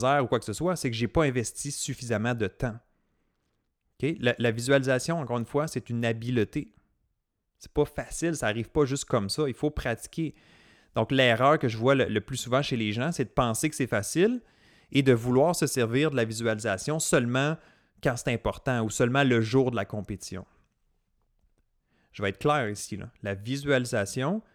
ou quoi que ce soit, c'est que je n'ai pas investi suffisamment de temps. Okay? La, la visualisation, encore une fois, c'est une habileté. C'est pas facile, ça n'arrive pas juste comme ça. Il faut pratiquer. Donc, l'erreur que je vois le plus souvent chez les gens, c'est de penser que c'est facile et de vouloir se servir de la visualisation seulement quand c'est important ou seulement le jour de la compétition. Je vais être clair ici. Là. La visualisation,